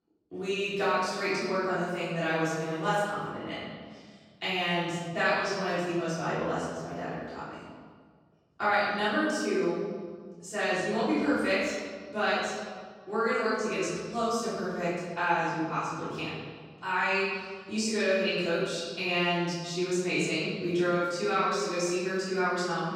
We got straight to work on the thing that I was feeling less confident in. And that was one of the most valuable lessons my dad ever taught me. All right, number two says, you won't be perfect, but we're gonna work to get as close to perfect as we possibly can. I used to go to a hitting coach and she was amazing. We drove two hours to go see her, two hours home.